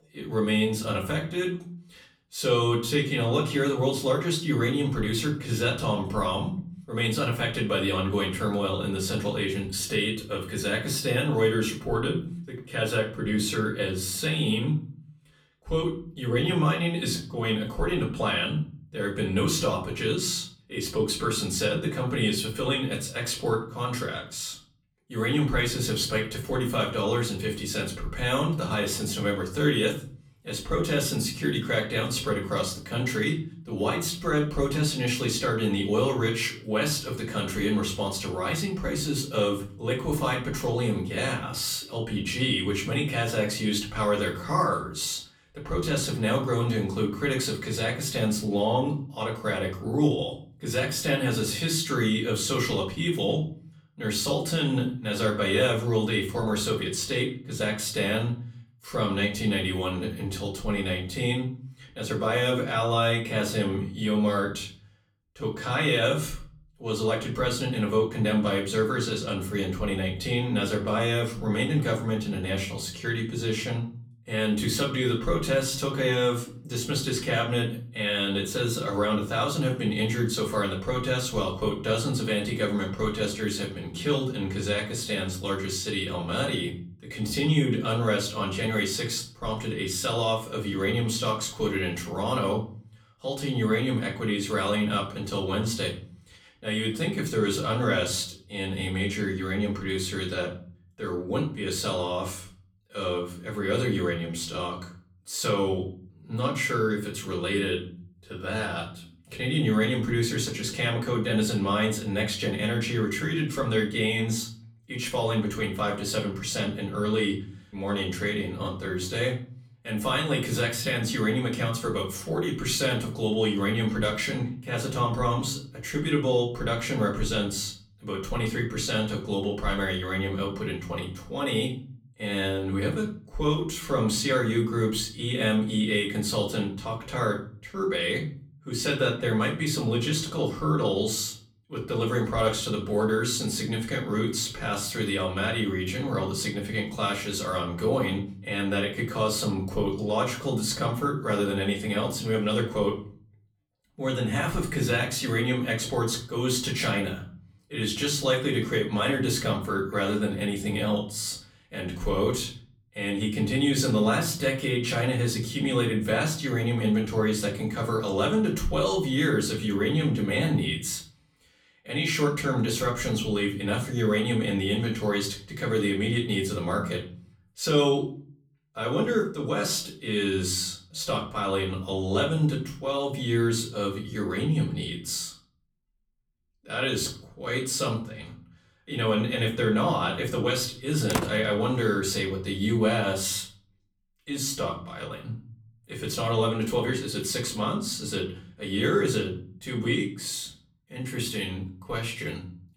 it remains unaffected. so taking a look here, the world's largest uranium producer, kazatomprom, remains unaffected by the ongoing turmoil in the central asian state of kazakhstan. reuters reported the kazakh producer as saying, Quote, uranium mining is going according to plan. There have been no stoppages, a spokesperson said. The company is fulfilling its export contracts. Uranium prices have spiked to $45.50 per pound, the highest since November 30th, as protests and security crackdowns spread across the country. The widespread protests initially started in the oil rich west of the country in response to rising prices of liquefied petroleum gas, LPG, which many Kazakhs use to power their cars. The protests have now grown to include critics of Kazakhstan's long autocratic rule. Kazakhstan has a history of social upheaval. Nursultan Nazarbayev ruled a former Soviet state, Kazakhstan, from 1991 until 2019. Nazarbayev ally Kazim Yomart Tokayev was elected president in a vote condemned by observers as unfree in 2019. Nazarbayev remained in government in a national security position. And to subdue the protests, Tokayev dismissed his cabinet. And it says around a 1,000 have been injured so far in the protests, while, quote, dozens of anti government protesters have been killed in Kazakhstan's largest city, Almaty. The continued unrest on January 6th prompted a sell off of uranium stocks quoted in Toronto, halting uranium equities rallying up until Wednesday. Now, you'd think if there was unrest in a major uranium producer that there wouldn't be a sell off. Of every other uranium stock. So, not sure if it's related to that. Canadian uranium producers such as Cameco, Denizen Mines, and NextGen Energy retreated from their gains, each falling between 5 to 7% in early morning trading on Thursday. And finally, Kazakhstan's uranium accounts for about 40% of global uranium production. Kazatomprom's attributable production represents about 23% of global primary uranium output in 2020 and we have a quote from cru group's emea consultant Taktar turbay, who said that there might be some logistical hurdles with delivering products to the borders, since significant routes pass through the almaty region, where all the significant clashes are ongoing, and that it could cause some, quote, logical discomfort rather than anything else. and we have another quote. more than half of kazakh's uranium exports goes to china. it is just likely to create minor discomfort rather than anything else. End quote. And he continues In the last decade, China has accumulated vast uranium inventories that can cover 11 to 12 years of uranium demand needs. Any short term disruptions will leave enough uranium in the inventories to cover the immediate needs of the market. So I wonder if the West is stockpiling 11 to 12 years of uranium needs. That is quite something. You know, and, and if they're not, if the West isn't, I, I wonder, say, what the U.S. is stockpiling. If it's not 11 to 12 years, is it six months? Is it a year? Is it two weeks? Interesting question.